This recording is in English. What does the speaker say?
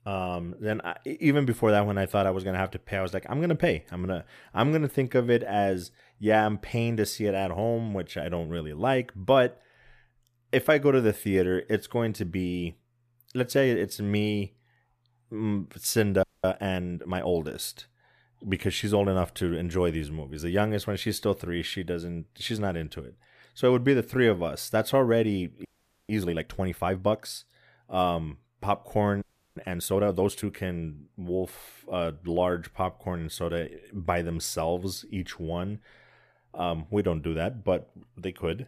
Um, then I, even before that, when I thought I was gonna have to pay, I was like, I'm gonna pay. I'm gonna I'm gonna think of it as yeah, I'm paying to see it at home, which I don't really like. But if I go to the theater, it's going to be, let's say, it's me, Cinda, and my oldest because she's old enough to enjoy these movies the youngest one she's still three she doesn't she's not into it so it would be the three of us that's already easily like 25 bucks um, popcorn and soda those two can wolf a uh, large popcorn and soda by themselves each one um, we don't do that but they could